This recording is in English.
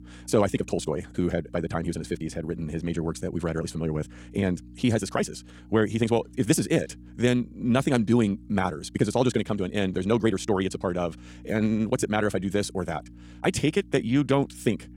So, I think of Tolstoy, who had, by the time he was in his 50s, had written his major works that we've read or at least familiar with. And he has this crisis where he thinks, well, if this is it, then nothing i'm doing matters because it's all just going to come to an end there's no greater story it's a part of and what's it matter if i do this or that i take it that you don't think